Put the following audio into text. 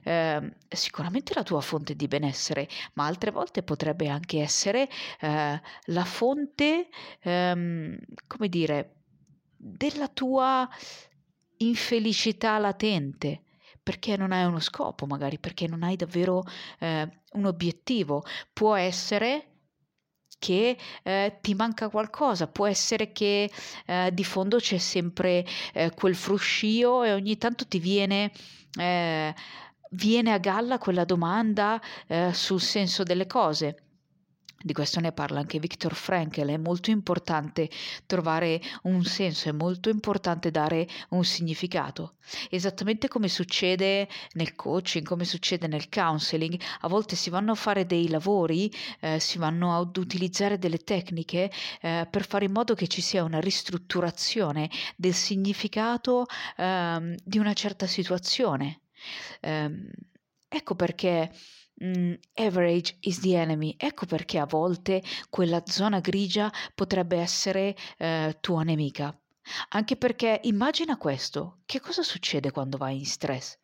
eh, sicuramente la tua fonte di benessere, ma altre volte potrebbe anche essere eh, la fonte, ehm, come dire, della tua infelicità latente perché non hai uno scopo magari, perché non hai davvero eh, un obiettivo, può essere che eh, ti manca qualcosa, può essere che eh, di fondo c'è sempre eh, quel fruscio e ogni tanto ti viene, eh, viene a galla quella domanda eh, sul senso delle cose. Di questo ne parla anche Viktor Frankl. È molto importante trovare un senso. È molto importante dare un significato. Esattamente come succede nel coaching, come succede nel counseling, a volte si vanno a fare dei lavori, eh, si vanno ad utilizzare delle tecniche eh, per fare in modo che ci sia una ristrutturazione del significato ehm, di una certa situazione. Eh, ecco perché. Mm, average is the enemy. Ecco perché a volte quella zona grigia potrebbe essere eh, tua nemica. Anche perché immagina questo. Che cosa succede quando vai in stress?